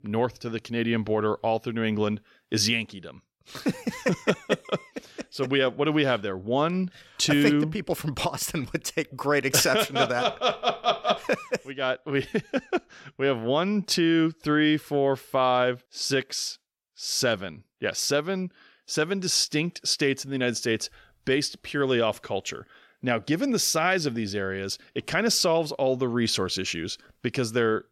north to the canadian border all through new england is yankeedom So we have. What do we have there? One, two. I think the people from Boston would take great exception to that. we got. We, we have one, two, three, four, five, six, seven. Yeah, seven, seven distinct states in the United States based purely off culture. Now, given the size of these areas, it kind of solves all the resource issues because they're